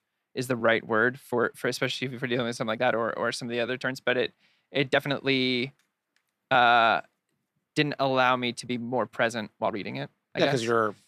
is the right word for, for especially if you're dealing with something like that or, or some of the other turns. But it it definitely uh, didn't allow me to be more present while reading it. I yeah, because you're.